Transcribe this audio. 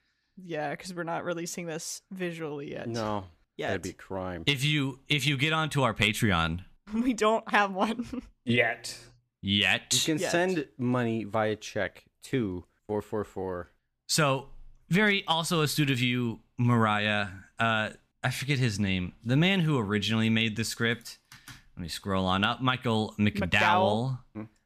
Yeah, cuz we're not releasing this visually yet. No. Yeah, that'd be crime. If you if you get onto our Patreon. We don't have one yet. Yet. You can yet. send money via check to 444. So, very also a of you Mariah, uh I forget his name. The man who originally made the script let me scroll on up michael mcdowell,